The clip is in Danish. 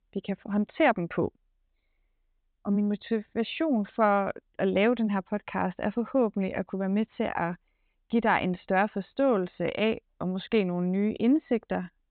vi kan håndtere dem på. Og min motivation for at lave den her podcast er forhåbentlig at kunne være med til at give dig en større forståelse af, og måske nogle nye indsigter